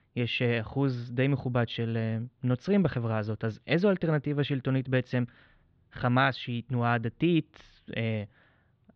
יש אחוז די מכובד של נוצרים בחברה הזאת, אז איזו אלטרנטיבה שלטונית בעצם חמאס, שהיא תנועה דתית,